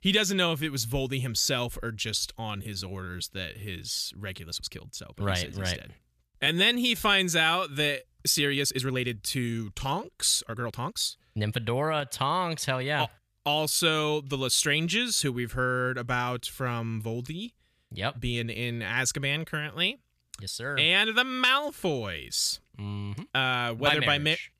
He doesn't know if it was Voldy himself or just on his orders that his Regulus was killed. So but right, right, and then he finds out that Sirius is related to Tonks, our girl Tonks, Nymphadora Tonks. Hell yeah! Also the Lestrange's, who we've heard about from Voldy, yep, being in Azkaban currently. Yes, sir. And the Malfoys, mm-hmm. uh, whether by